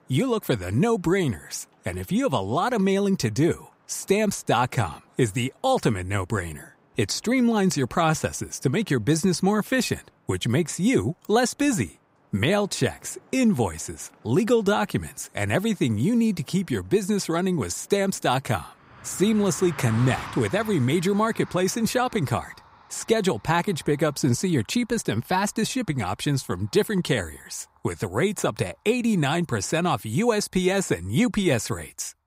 you look for the no brainers. And if you have a lot of mailing to do, Stamps.com is the ultimate no brainer. It streamlines your processes to make your business more efficient, which makes you less busy. Mail checks, invoices, legal documents, and everything you need to keep your business running with Stamps.com seamlessly connect with every major marketplace and shopping cart. Schedule package pickups and see your cheapest and fastest shipping options from different carriers. With rates up to 89% off USPS and UPS rates.